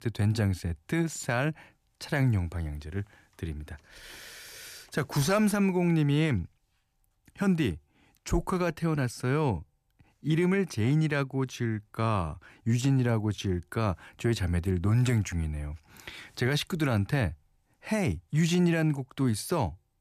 된장 세트, 쌀, 차량용 방향제를 드립니다 자, 9330님이 현디 조카가 태어났어요 이름을 제인이라고 지을까 유진이라고 지을까 저희 자매들 논쟁 중이네요 제가 식구들한테 헤이 hey, 유진이란 곡도 있어